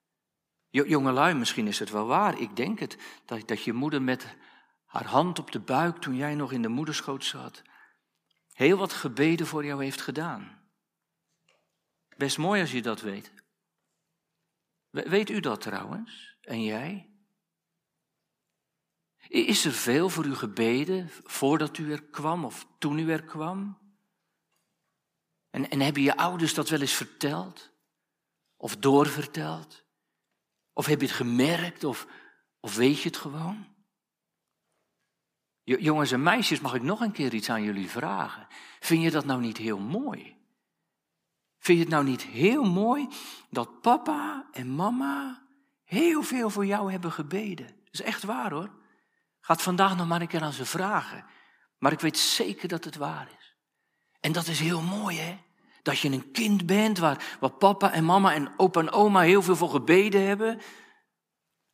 Jongelui, misschien is het wel waar. Ik denk het: dat, dat je moeder met haar hand op de buik. toen jij nog in de moederschoot zat. heel wat gebeden voor jou heeft gedaan. Best mooi als je dat weet. Weet u dat trouwens en jij? Is er veel voor u gebeden voordat u er kwam of toen u er kwam? En, en hebben je ouders dat wel eens verteld of doorverteld? Of heb je het gemerkt of, of weet je het gewoon? Jongens en meisjes, mag ik nog een keer iets aan jullie vragen? Vind je dat nou niet heel mooi? Vind je het nou niet heel mooi dat papa en mama heel veel voor jou hebben gebeden? Dat is echt waar hoor. Gaat vandaag nog maar een keer aan ze vragen. Maar ik weet zeker dat het waar is. En dat is heel mooi hè? Dat je een kind bent waar, waar papa en mama en opa en oma heel veel voor gebeden hebben.